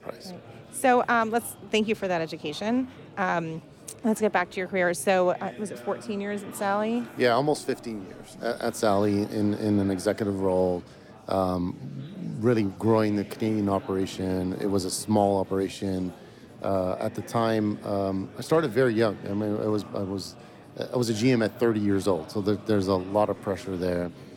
price. Right. So um, let's thank you for that education. Um, let's get back to your career. So uh, was it 14 years at Sally? Yeah, almost 15 years at, at Sally in in an executive role, um, really growing the Canadian operation. It was a small operation. Uh, at the time, um, I started very young. I mean, I was, I, was, I was a GM at 30 years old, so there, there's a lot of pressure there.